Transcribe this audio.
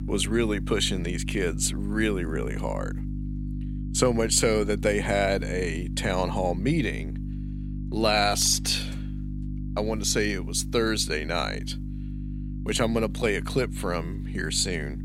was really pushing these kids really, really hard. So much so that they had a town hall meeting last. I want to say it was Thursday night, which I'm going to play a clip from here soon.